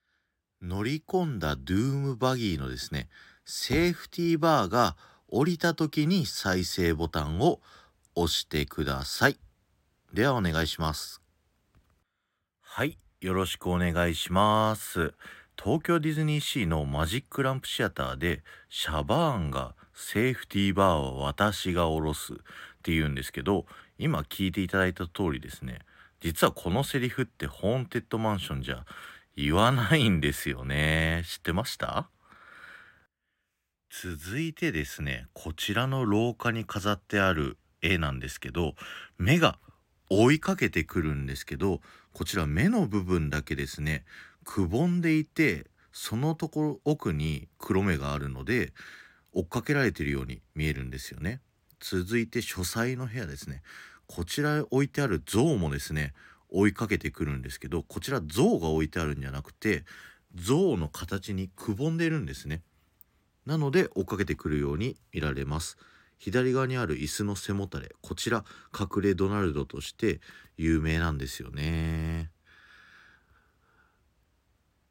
乗り込んだドゥームバギーのですねセーフティーバーが降りた時に再生ボタンを押してください。ではお願いします。はい、よろしくお願いします。東京ディズニーシーのマジックランプシアターでシャバーンがセーフティーバーは私が降ろすって言うんですけど今聞いていただいた通りですね実はこのセリフってホーンテッドマンションじゃ言わないんですよね知ってました続いてですねこちらの廊下に飾ってある絵なんですけど目が追いかけてくるんですけどこちら目の部分だけですねくぼんでいてそのところ奥に黒目があるので追っかけられてるように見えるんですよね。続いて書斎の部屋ですね。こちらへ置いてある像もですね、追いかけてくるんですけど、こちら像が置いてあるんじゃなくて、像の形にくぼんでるんですね。なので追っかけてくるように見られます。左側にある椅子の背もたれ、こちら、隠れドナルドとして有名なんですよね